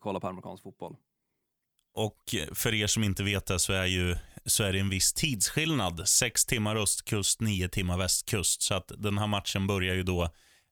kolla på amerikansk fotboll. Och för er som inte vet det så, så är det ju en viss tidsskillnad. Sex timmar östkust, nio timmar västkust. Så att den här matchen börjar ju då